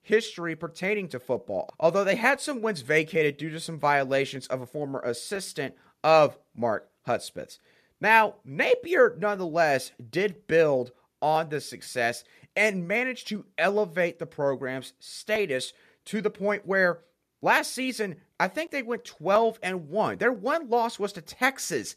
history pertaining to football. Although they had some wins vacated due to some violations of a former assistant of Mark Hutzpitz. Now, Napier nonetheless did build on the success and managed to elevate the program's status to the point where last season, I think they went 12 and 1. Their one loss was to Texas